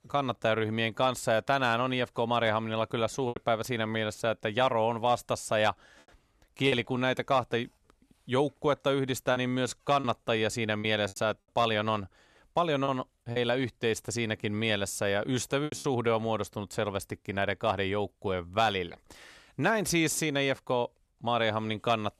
kannattajaryhmien kanssa, ja tänään on IFK Marjanhaminilla kyllä suuri päivä siinä mielessä, että Jaro on vastassa, ja kieli kun näitä kahta joukkuetta yhdistää, niin myös kannattajia siinä mielessä, että paljon on, paljon on heillä yhteistä siinäkin mielessä ja ystävyyssuhde on muodostunut selvästikin näiden kahden joukkueen välillä. Näin siis siinä IFK kannattaja